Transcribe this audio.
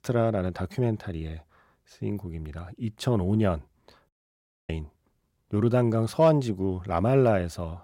다큐멘터리에 쓰인 곡입니다 2005년 팔레스타인 노르단강 서한지구 라말라에서